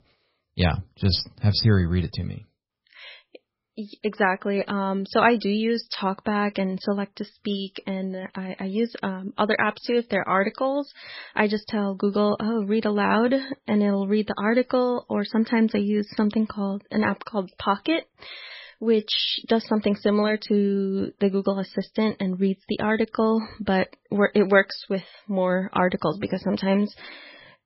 yeah, just have Siri read it to me. Exactly. Um, so I do use TalkBack and Select to Speak, and I, I use, um, other apps too. If they're articles, I just tell Google, oh, read aloud, and it'll read the article. Or sometimes I use something called, an app called Pocket, which does something similar to the Google Assistant and reads the article, but w- it works with more articles because sometimes